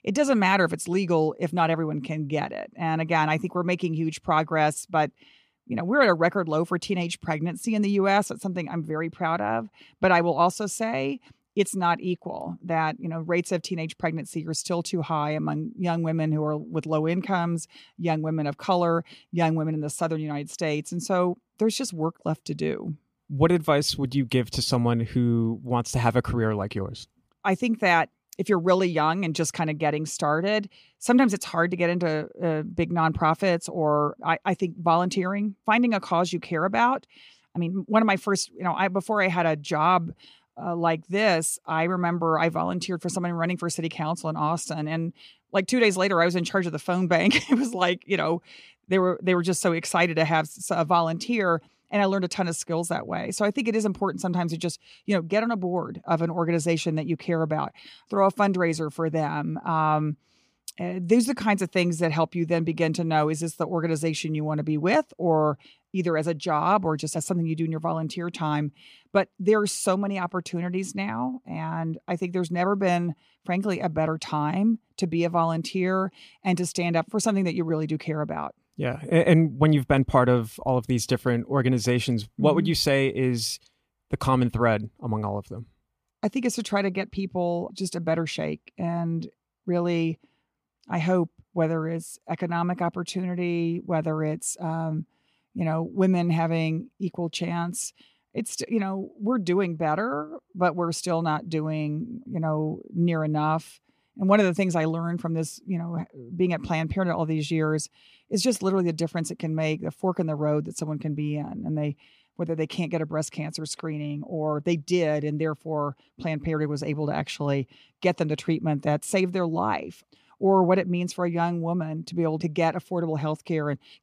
it doesn't matter if it's legal if not everyone can get it and again i think we're making huge progress but you know we're at a record low for teenage pregnancy in the us that's something i'm very proud of but i will also say it's not equal that you know rates of teenage pregnancy are still too high among young women who are with low incomes young women of color young women in the southern united states and so there's just work left to do what advice would you give to someone who wants to have a career like yours i think that if you're really young and just kind of getting started sometimes it's hard to get into uh, big nonprofits or I, I think volunteering finding a cause you care about i mean one of my first you know i before i had a job uh, like this I remember I volunteered for someone running for city council in Austin and like two days later I was in charge of the phone bank it was like you know they were they were just so excited to have a volunteer and I learned a ton of skills that way so I think it is important sometimes to just you know get on a board of an organization that you care about throw a fundraiser for them um uh, these are the kinds of things that help you then begin to know is this the organization you want to be with, or either as a job or just as something you do in your volunteer time. But there are so many opportunities now. And I think there's never been, frankly, a better time to be a volunteer and to stand up for something that you really do care about. Yeah. And, and when you've been part of all of these different organizations, what mm. would you say is the common thread among all of them? I think it's to try to get people just a better shake and really. I hope whether it's economic opportunity, whether it's, um, you know, women having equal chance, it's, you know, we're doing better, but we're still not doing, you know, near enough. And one of the things I learned from this, you know, being at Planned Parenthood all these years is just literally the difference it can make, the fork in the road that someone can be in and they, whether they can't get a breast cancer screening or they did and therefore Planned Parenthood was able to actually get them to the treatment that saved their life. Or what it means for a young woman to be able to get affordable health care and